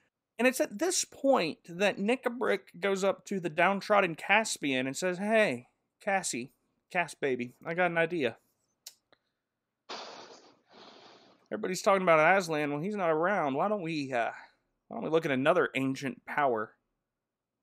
And it's at this point that Nicabric goes up to the downtrodden Caspian and says, Hey, Cassie cast baby i got an idea everybody's talking about aslan when well, he's not around why don't we uh why don't we look at another ancient power